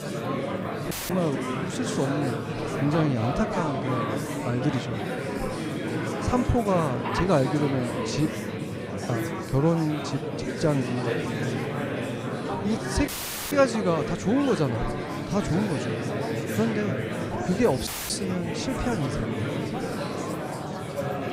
정말 웃을 수 없는 굉장히 안타까운 그런 말들이죠. 3포가 제가 알기로는 집 아, 결혼 집 직장인 것 같은데, 이세 가지가 다 좋은 거잖아요. 다 좋은 거죠. 그런데 그게 없으면 실패한 인생입니까?